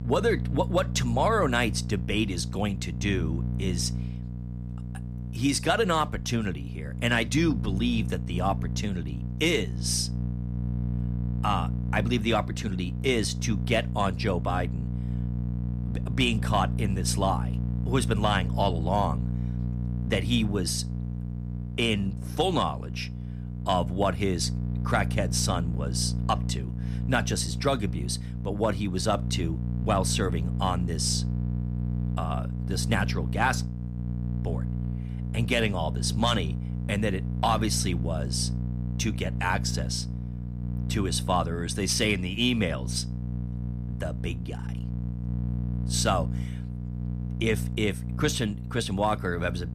whether what, what tomorrow night's debate is going to do is he's got an opportunity here and i do believe that the opportunity is uh i believe the opportunity is to get on joe biden b- being caught in this lie who has been lying all along that he was in full knowledge of what his crackhead son was up to—not just his drug abuse, but what he was up to while serving on this uh, this natural gas board and getting all this money—and that it obviously was to get access to his father, or as they say in the emails, the big guy. So. If, if kristen, kristen walker, who i was